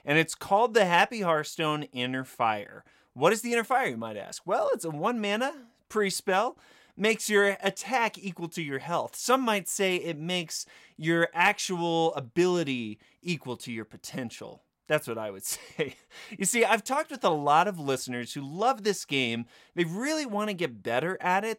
and it's called the Happy Hearthstone Inner Fire. What is the Inner Fire, you might ask? Well, it's a one mana pre-spell makes your attack equal to your health. Some might say it makes your actual ability equal to your potential. That's what I would say. You see, I've talked with a lot of listeners who love this game. They really want to get better at it.